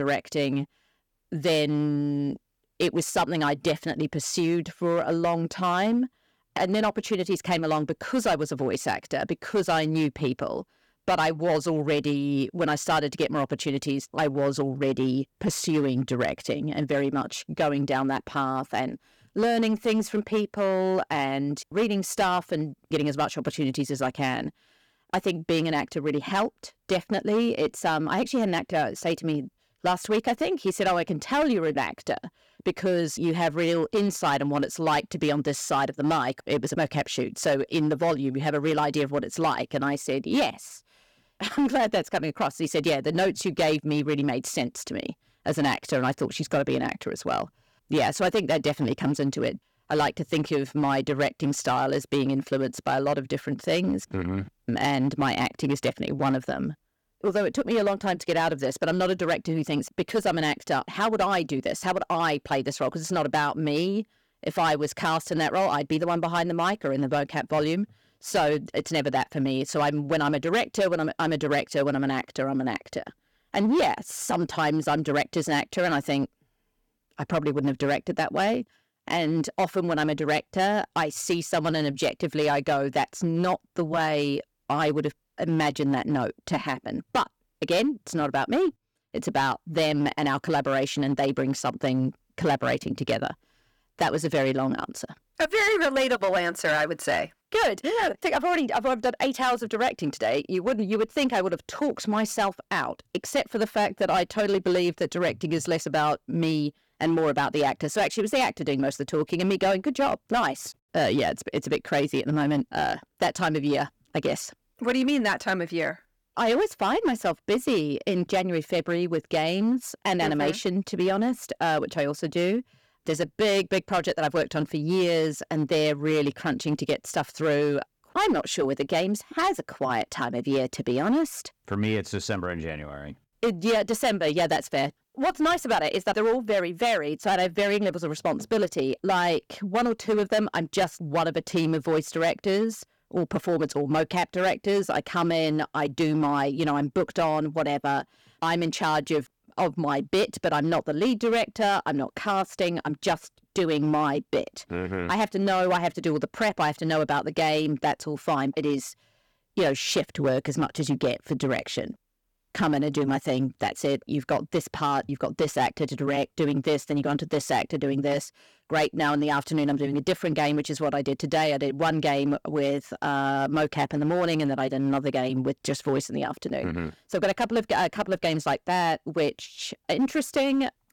Then it was something I definitely pursued for a long time. And then opportunities came along because I was a voice actor, because I knew people. But I was already when I started to get more opportunities. I was already pursuing directing and very much going down that path and learning things from people and reading stuff and getting as much opportunities as I can. I think being an actor really helped. Definitely, it's. Um, I actually had an actor say to me last week. I think he said, "Oh, I can tell you're an actor because you have real insight on what it's like to be on this side of the mic." It was a mocap shoot, so in the volume you have a real idea of what it's like. And I said, "Yes." I'm glad that's coming across. He said, Yeah, the notes you gave me really made sense to me as an actor. And I thought, She's got to be an actor as well. Yeah, so I think that definitely comes into it. I like to think of my directing style as being influenced by a lot of different things. Mm-hmm. And my acting is definitely one of them. Although it took me a long time to get out of this, but I'm not a director who thinks, Because I'm an actor, how would I do this? How would I play this role? Because it's not about me. If I was cast in that role, I'd be the one behind the mic or in the vocab volume so it's never that for me so i'm when i'm a director when i'm, I'm a director when i'm an actor i'm an actor and yes yeah, sometimes i'm director as an actor and i think i probably wouldn't have directed that way and often when i'm a director i see someone and objectively i go that's not the way i would have imagined that note to happen but again it's not about me it's about them and our collaboration and they bring something collaborating together that was a very long answer a very relatable answer i would say Good. I've already. I've already done eight hours of directing today. You wouldn't. You would think I would have talked myself out, except for the fact that I totally believe that directing is less about me and more about the actor. So actually, it was the actor doing most of the talking and me going, "Good job, nice." Uh, yeah, it's it's a bit crazy at the moment. Uh, that time of year, I guess. What do you mean that time of year? I always find myself busy in January, February with games and mm-hmm. animation. To be honest, uh, which I also do there's a big big project that i've worked on for years and they're really crunching to get stuff through i'm not sure whether games has a quiet time of year to be honest for me it's december and january it, yeah december yeah that's fair what's nice about it is that they're all very varied so i have varying levels of responsibility like one or two of them i'm just one of a team of voice directors or performance or mocap directors i come in i do my you know i'm booked on whatever i'm in charge of Of my bit, but I'm not the lead director, I'm not casting, I'm just doing my bit. Mm -hmm. I have to know, I have to do all the prep, I have to know about the game, that's all fine. It is, you know, shift work as much as you get for direction. Come in and do my thing. That's it. You've got this part. You've got this actor to direct, doing this, then you go on to this actor doing this. Great. Now in the afternoon I'm doing a different game, which is what I did today. I did one game with uh, MoCap in the morning and then I did another game with just voice in the afternoon. Mm-hmm. So I've got a couple of a couple of games like that, which interesting.